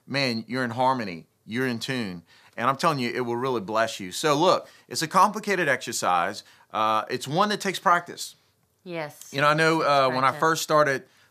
man, you're in harmony, you're in tune. And I'm telling you, it will really bless you. So, look, it's a complicated exercise. Uh, it's one that takes practice. Yes. You know, I know uh, when I first started